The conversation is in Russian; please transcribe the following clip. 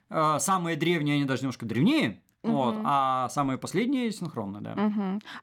самые древние, они даже немножко древнее, угу. вот, а самые последние синхронные, да. Угу.